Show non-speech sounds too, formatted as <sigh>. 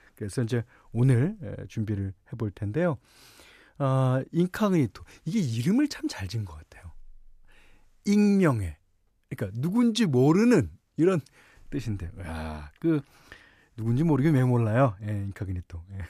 그래서 이제 오늘 예, 준비를 해볼 텐데요. 아, 인카그니토, 이게 이름을 참잘 지은 것 같아요. 익명의. 그니까 러 누군지 모르는 이런 뜻인데 와그 누군지 모르게 왜 몰라요? 예, 인카겐리 예. <laughs> 아,